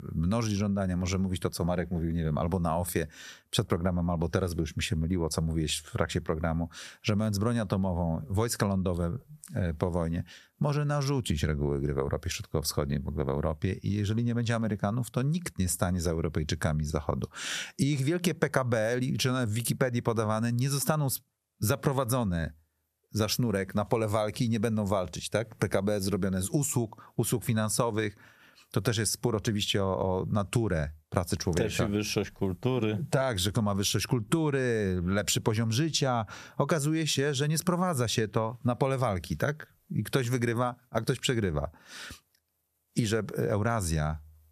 mnożyć żądania, może mówić to, co Marek mówił, nie wiem, albo na ofie przed programem, albo teraz by już mi się myliło, co mówiłeś w trakcie programu, że mając broń atomową, wojska lądowe po wojnie, może narzucić reguły gry w Europie w Środkowo Wschodniej w Europie. I jeżeli nie będzie Amerykanów, to nikt nie stanie za Europejczykami z Zachodu. I ich wielkie PKB, czy w Wikipedii podawane, nie zostaną zaprowadzone za sznurek na pole walki i nie będą walczyć, tak? PKB zrobione z usług, usług finansowych. To też jest spór oczywiście o, o naturę pracy człowieka. Też i Wyższość kultury. Tak, że ma wyższość kultury, lepszy poziom życia. Okazuje się, że nie sprowadza się to na pole walki, tak? I ktoś wygrywa, a ktoś przegrywa. I że Eurazja